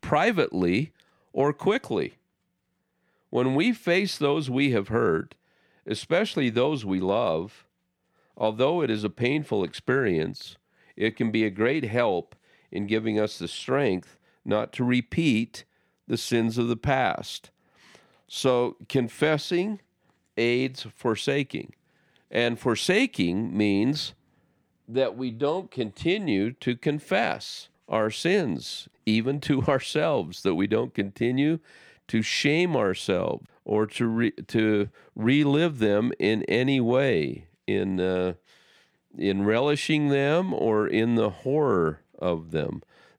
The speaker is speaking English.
privately or quickly. When we face those we have hurt, especially those we love, although it is a painful experience, it can be a great help in giving us the strength not to repeat the sins of the past. So confessing aids forsaking. And forsaking means that we don't continue to confess our sins even to ourselves that we don't continue to shame ourselves or to, re- to relive them in any way in, uh, in relishing them or in the horror of them